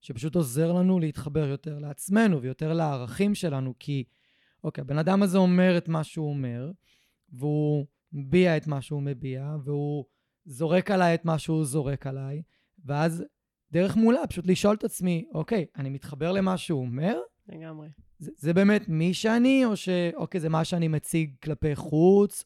שפשוט עוזר לנו להתחבר יותר לעצמנו ויותר לערכים שלנו, כי, אוקיי, הבן אדם הזה אומר את מה שהוא אומר, והוא מביע את מה שהוא מביע, והוא זורק עליי את מה שהוא זורק עליי, ואז דרך מולה, פשוט לשאול את עצמי, אוקיי, אני מתחבר למה שהוא אומר? לגמרי. זה, זה באמת מי שאני, או שאוקיי, זה מה שאני מציג כלפי חוץ,